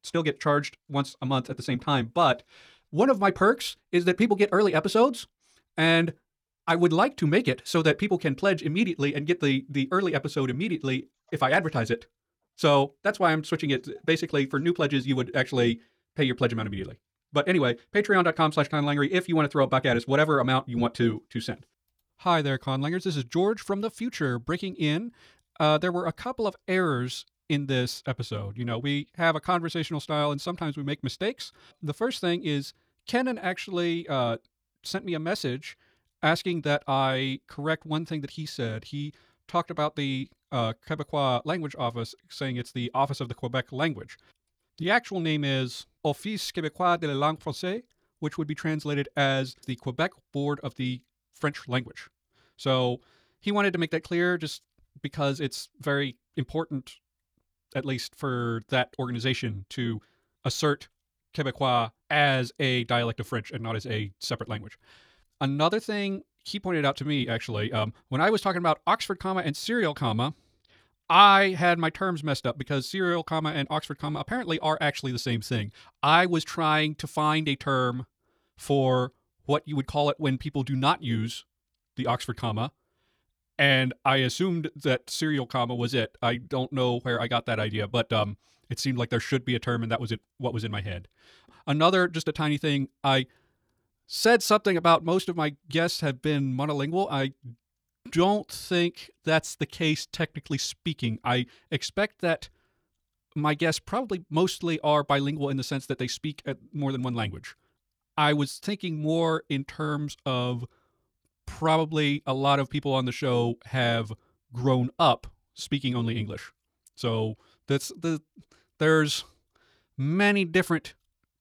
still get charged once a month at the same time but one of my perks is that people get early episodes and i would like to make it so that people can pledge immediately and get the the early episode immediately if i advertise it so that's why i'm switching it basically for new pledges you would actually pay your pledge amount immediately but anyway, patreon.com slash conlangry if you want to throw a buck at us, whatever amount you want to, to send. Hi there, conlangers. This is George from the future breaking in. Uh, there were a couple of errors in this episode. You know, we have a conversational style and sometimes we make mistakes. The first thing is, Kenan actually uh, sent me a message. Asking that I correct one thing that he said. He talked about the uh, Quebecois Language Office, saying it's the Office of the Quebec Language. The actual name is Office Quebecois de la Langue Francaise, which would be translated as the Quebec Board of the French Language. So he wanted to make that clear just because it's very important at least for that organization to assert quebecois as a dialect of french and not as a separate language another thing he pointed out to me actually um, when i was talking about oxford comma and serial comma I had my terms messed up because serial comma and Oxford comma apparently are actually the same thing. I was trying to find a term for what you would call it when people do not use the Oxford comma, and I assumed that serial comma was it. I don't know where I got that idea, but um, it seemed like there should be a term, and that was it what was in my head another just a tiny thing i said something about most of my guests have been monolingual i don't think that's the case technically speaking i expect that my guests probably mostly are bilingual in the sense that they speak at more than one language I was thinking more in terms of probably a lot of people on the show have grown up speaking only English. So that's the there's many different